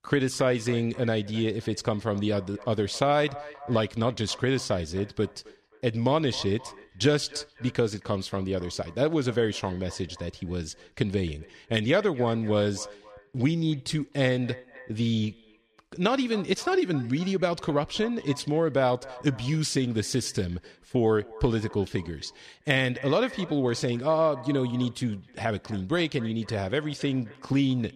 criticizing an idea if it's come from the other side, like not just criticize it, but admonish it just because it comes from the other side. That was a very strong message that he was conveying. And the other one was we need to end the not even it's not even really about corruption it's more about abusing the system for political figures and a lot of people were saying oh you know you need to have a clean break and you need to have everything clean